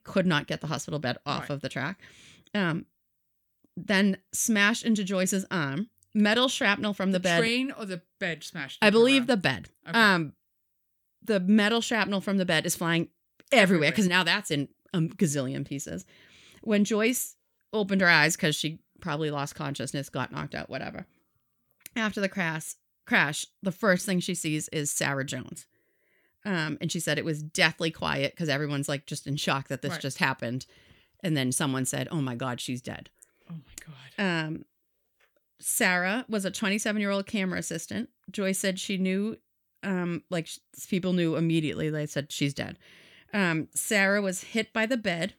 could not get the hospital bed off right. of the track um. Then smash into Joyce's arm. Metal shrapnel from the bed. Train the or the bed smashed. Into I believe her arm. the bed. Okay. Um, the metal shrapnel from the bed is flying everywhere because now that's in a gazillion pieces. When Joyce opened her eyes, because she probably lost consciousness, got knocked out, whatever. After the crash, crash, the first thing she sees is Sarah Jones. Um, and she said it was deathly quiet because everyone's like just in shock that this right. just happened and then someone said, "Oh my god, she's dead." Oh my god. Um, Sarah was a 27-year-old camera assistant. Joyce said she knew um, like sh- people knew immediately they said she's dead. Um, Sarah was hit by the bed